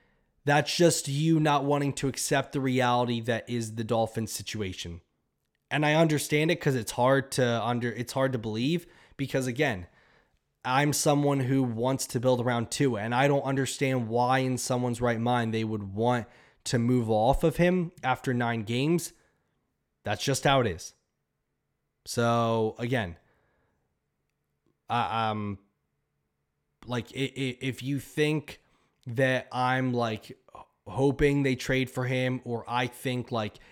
that's just you not wanting to accept the reality that is the dolphin situation, and I understand it because it's hard to under it's hard to believe. Because again, I'm someone who wants to build around two, and I don't understand why in someone's right mind they would want to move off of him after nine games. That's just how it is. So again, I, um, like it, it, if you think that i'm like hoping they trade for him or i think like